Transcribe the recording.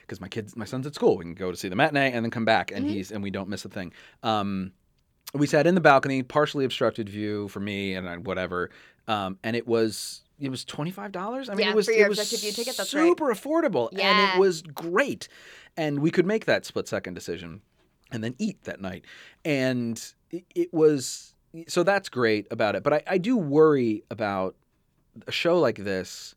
my kids my son's at school we can go to see the matinee and then come back and mm-hmm. he's and we don't miss a thing um we sat in the balcony partially obstructed view for me and whatever um and it was it was 25 dollars I mean yeah, it was, it was ticket, super right. affordable yeah. and it was great and we could make that split second decision and then eat that night. And it was, so that's great about it. But I, I do worry about a show like this